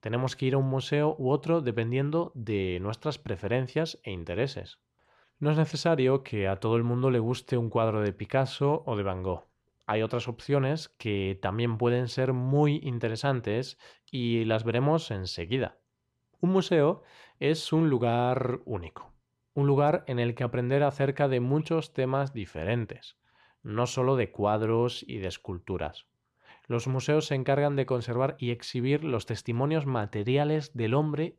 Tenemos que ir a un museo u otro dependiendo de nuestras preferencias e intereses. No es necesario que a todo el mundo le guste un cuadro de Picasso o de Van Gogh. Hay otras opciones que también pueden ser muy interesantes y las veremos enseguida. Un museo es un lugar único, un lugar en el que aprender acerca de muchos temas diferentes, no solo de cuadros y de esculturas. Los museos se encargan de conservar y exhibir los testimonios materiales del hombre